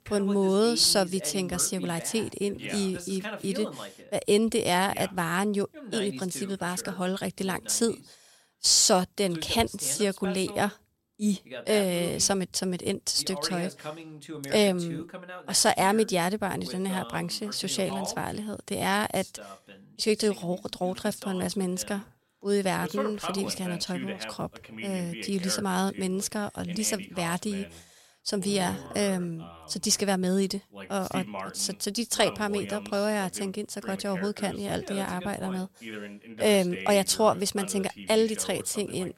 på en måde, så vi tænker cirkularitet ind i, i, i det. Hvad end det er, at varen jo egentlig i princippet bare skal holde rigtig lang tid, så den kan cirkulere i, øh, som, et, som et endt stykke tøj. Øh, og så er mit hjertebarn i denne her branche social ansvarlighed. Det er, at vi skal ikke drive drogdrift rå, på en masse mennesker, Ude i verden, fordi vi skal have noget tøj på vores krop. Øh, de er jo lige så meget mennesker og lige så værdige, som vi er. Øh, så de skal være med i det. Og, og, og så, så de tre parametre prøver jeg at tænke ind så godt, jeg overhovedet kan i alt det, jeg arbejder med. Øh, og jeg tror, hvis man tænker alle de tre ting ind,